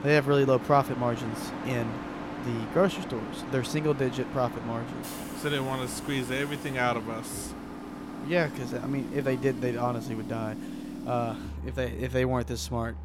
They have really low profit margins in the grocery stores. They're single-digit profit margins. So they want to squeeze everything out of us. Yeah, because I mean, if they did, they honestly would die. Uh, if they if they weren't this smart,